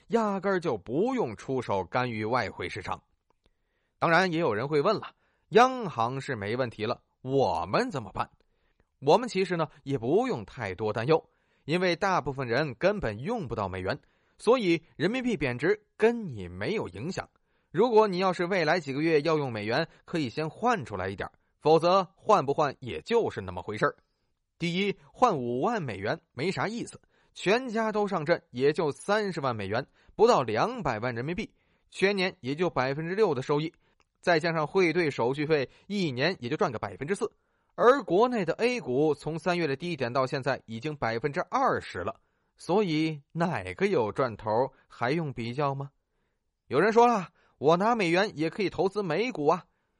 压根儿就不用出手干预外汇市场。当然，也有人会问了：央行是没问题了，我们怎么办？我们其实呢也不用太多担忧，因为大部分人根本用不到美元，所以人民币贬值跟你没有影响。如果你要是未来几个月要用美元，可以先换出来一点，否则换不换也就是那么回事第一，换五万美元没啥意思，全家都上阵也就三十万美元，不到两百万人民币，全年也就百分之六的收益，再加上汇兑手续费，一年也就赚个百分之四。而国内的 A 股从三月的低点到现在已经百分之二十了，所以哪个有赚头还用比较吗？有人说了，我拿美元也可以投资美股啊